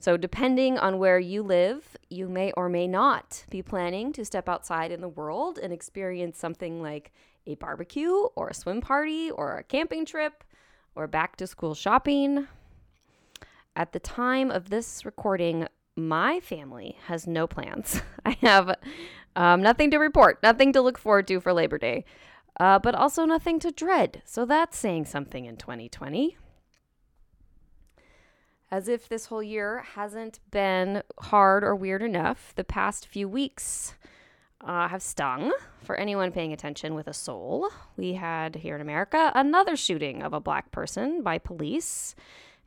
So, depending on where you live, you may or may not be planning to step outside in the world and experience something like a barbecue or a swim party or a camping trip or back to school shopping. At the time of this recording, my family has no plans. I have um, nothing to report, nothing to look forward to for Labor Day, uh, but also nothing to dread. So, that's saying something in 2020. As if this whole year hasn't been hard or weird enough. The past few weeks uh, have stung for anyone paying attention with a soul. We had here in America another shooting of a black person by police.